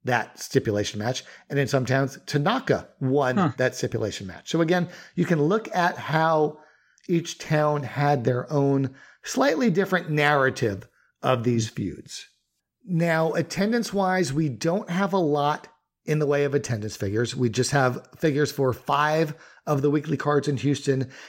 that stipulation match. And in some towns, Tanaka won huh. that stipulation match. So, again, you can look at how each town had their own slightly different narrative of these feuds. Now, attendance wise, we don't have a lot in the way of attendance figures. We just have figures for five of the weekly cards in Houston